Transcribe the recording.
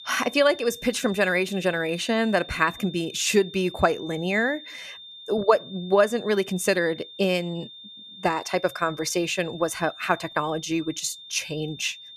I feel like it was pitched from generation to generation that a path can be, should be quite linear. What wasn't really considered in that type of conversation was how, how technology would just change